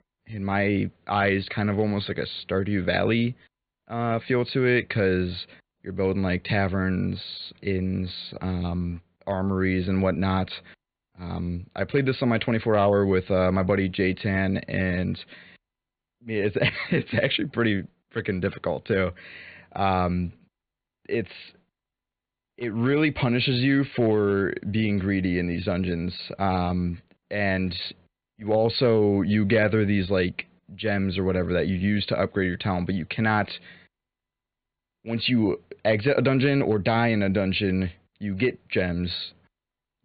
in my eyes, kind of almost like a Stardew Valley uh feel to it, cause you're building like taverns, inns, um, armories and whatnot. Um, I played this on my twenty-four hour with uh my buddy J and it's it's actually pretty freaking difficult too. Um it's it really punishes you for being greedy in these dungeons. Um and you also you gather these like gems or whatever that you use to upgrade your talent, but you cannot once you exit a dungeon or die in a dungeon, you get gems.